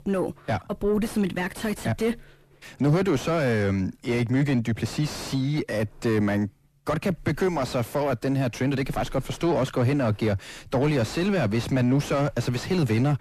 ja. og bruge det som et værktøj til ja. det Nu hørte du så øh, Erik Myken, du Duplessis sige, at øh, man godt kan bekymre sig for, at den her trend og det kan faktisk godt forstå, også går hen og giver dårligere selvværd, hvis man nu så altså hvis heldet vinder,